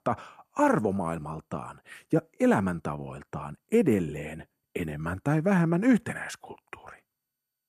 arvomaailmaltaan ja elämäntavoiltaan edelleen enemmän tai vähemmän yhtenäiskulttuuri.